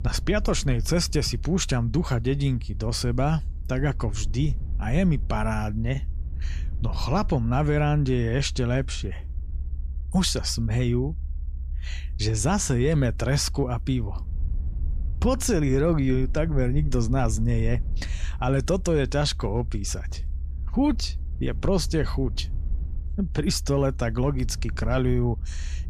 Na spiatočnej ceste si púšťam ducha dedinky do seba, tak ako vždy a je mi parádne, no chlapom na verande je ešte lepšie. Už sa smejú, že zase jeme tresku a pivo po celý rok ju takmer nikto z nás nie je. Ale toto je ťažko opísať. Chuť je proste chuť. Pri stole tak logicky kráľujú